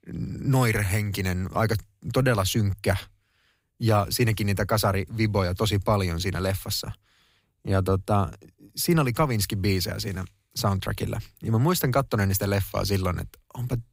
noirhenkinen, aika todella synkkä. Ja siinäkin niitä kasariviboja tosi paljon siinä leffassa. Ja tota, siinä oli Kavinski biisejä siinä soundtrackilla. Ja mä muistan kattoneeni niistä leffaa silloin, että onpa